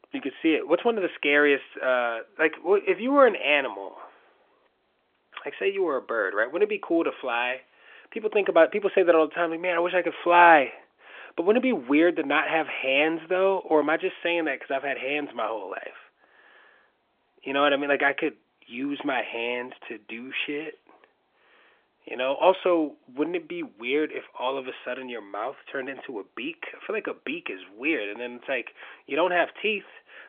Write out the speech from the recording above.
You could see it. What's one of the scariest? Uh, like, if you were an animal, like say you were a bird, right? Wouldn't it be cool to fly? People think about. People say that all the time. Like, man, I wish I could fly. But wouldn't it be weird to not have hands though? Or am I just saying that because I've had hands my whole life? You know what I mean? Like, I could use my hands to do shit, you know? Also, wouldn't it be weird if all of a sudden your mouth turned into a beak? I feel like a beak is weird. And then it's like, you don't have teeth.